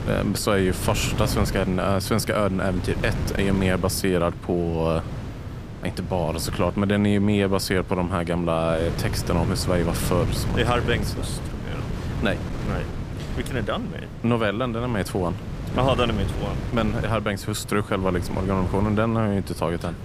så är ju första Svenska öden, Svenska öden äventyr 1 mer baserad på, inte bara såklart, men den är ju mer baserad på de här gamla texterna om hur Sverige var förr. Är Harry Bengts tror med nej Nej. Vilken är den med Novellen, den är med i tvåan. Jaha, den är med i tvåan. Men Harry Bengts hustru, själva liksom, organisationen den har jag inte tagit än.